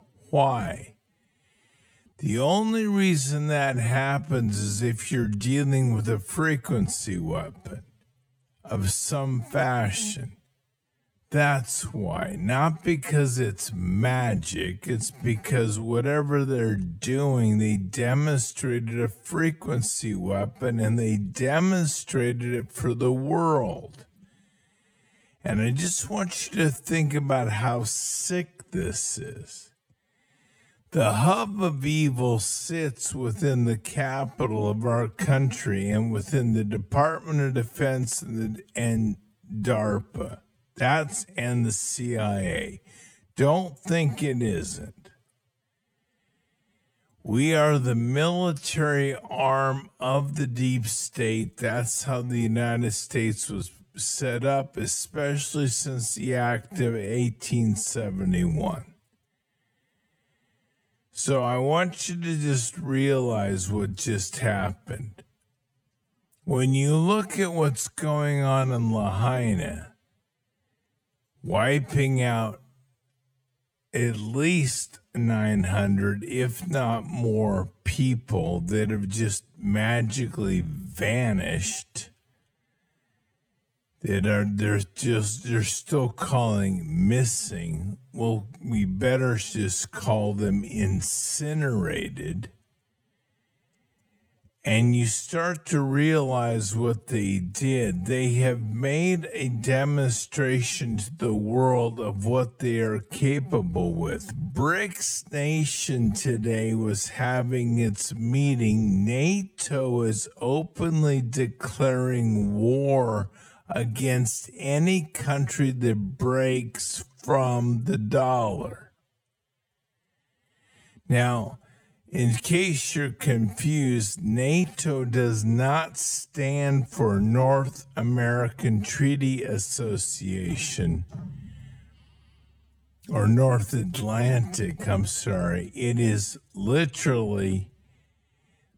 Why? The only reason that happens is if you're dealing with a frequency weapon of some fashion. That's why. Not because it's magic. It's because whatever they're doing, they demonstrated a frequency weapon and they demonstrated it for the world. And I just want you to think about how sick this is. The hub of evil sits within the capital of our country and within the Department of Defense and DARPA. That's and the CIA. Don't think it isn't we are the military arm of the deep state that's how the united states was set up especially since the act of 1871 so i want you to just realize what just happened when you look at what's going on in lahaina wiping out at least 900 if not more people that have just magically vanished that are, they're just they're still calling missing well we better just call them incinerated and you start to realize what they did. They have made a demonstration to the world of what they are capable with. BRICS Nation today was having its meeting. NATO is openly declaring war against any country that breaks from the dollar. Now, in case you're confused, NATO does not stand for North American Treaty Association or North Atlantic, I'm sorry. It is literally